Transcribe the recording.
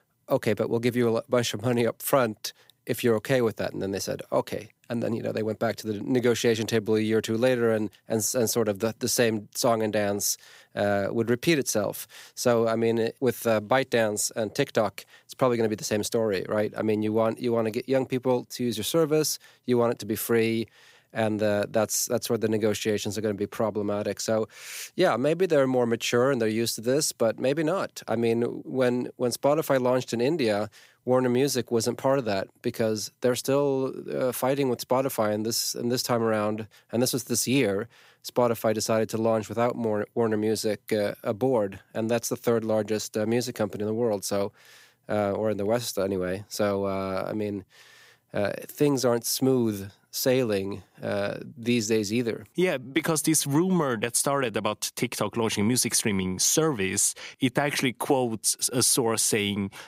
okay but we'll give you a bunch of money up front if you're okay with that and then they said okay and then you know they went back to the negotiation table a year or two later and and and sort of the, the same song and dance uh, would repeat itself so i mean with uh, bite dance and tiktok it's probably going to be the same story right i mean you want you want to get young people to use your service you want it to be free and uh, that's, that's where the negotiations are going to be problematic. So, yeah, maybe they're more mature and they're used to this, but maybe not. I mean, when, when Spotify launched in India, Warner Music wasn't part of that because they're still uh, fighting with Spotify. And this, and this time around, and this was this year, Spotify decided to launch without more Warner Music uh, aboard. And that's the third largest uh, music company in the world, So, uh, or in the West anyway. So, uh, I mean, uh, things aren't smooth. Sailing uh, these days, either. Yeah, because this rumor that started about TikTok launching music streaming service—it actually quotes a source saying